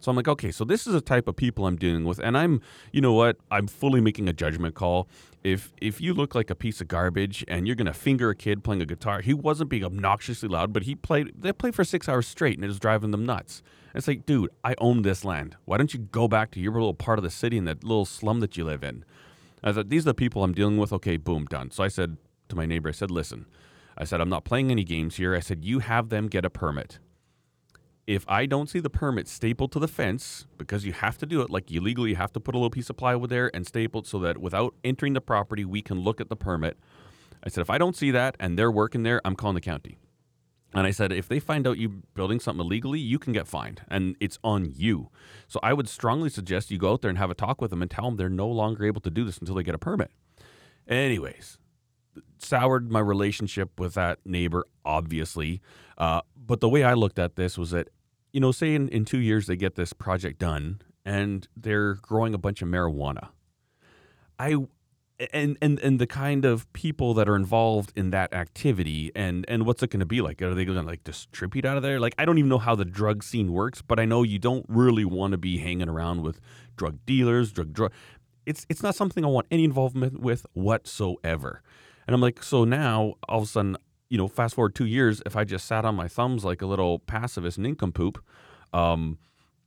so i'm like okay so this is the type of people i'm dealing with and i'm you know what i'm fully making a judgment call if if you look like a piece of garbage and you're gonna finger a kid playing a guitar he wasn't being obnoxiously loud but he played they played for six hours straight and it was driving them nuts and it's like dude i own this land why don't you go back to your little part of the city in that little slum that you live in I said, these are the people I'm dealing with. Okay, boom, done. So I said to my neighbor, I said, listen, I said, I'm not playing any games here. I said, You have them get a permit. If I don't see the permit stapled to the fence, because you have to do it, like you legally have to put a little piece of plywood there and stapled so that without entering the property, we can look at the permit. I said, If I don't see that and they're working there, I'm calling the county. And I said, if they find out you're building something illegally, you can get fined and it's on you. So I would strongly suggest you go out there and have a talk with them and tell them they're no longer able to do this until they get a permit. Anyways, soured my relationship with that neighbor, obviously. Uh, but the way I looked at this was that, you know, say in, in two years they get this project done and they're growing a bunch of marijuana. I. And and and the kind of people that are involved in that activity and, and what's it gonna be like? Are they gonna like distribute out of there? Like I don't even know how the drug scene works, but I know you don't really wanna be hanging around with drug dealers, drug, drug. it's it's not something I want any involvement with whatsoever. And I'm like, so now all of a sudden you know, fast forward two years, if I just sat on my thumbs like a little pacifist and income poop, um